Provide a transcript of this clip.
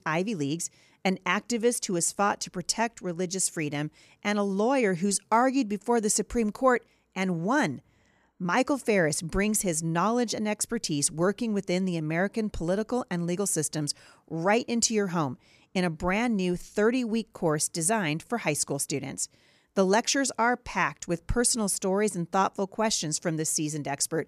Ivy Leagues, an activist who has fought to protect religious freedom, and a lawyer who's argued before the Supreme Court and won. Michael Ferris brings his knowledge and expertise working within the American political and legal systems right into your home in a brand new 30-week course designed for high school students. The lectures are packed with personal stories and thoughtful questions from the seasoned expert,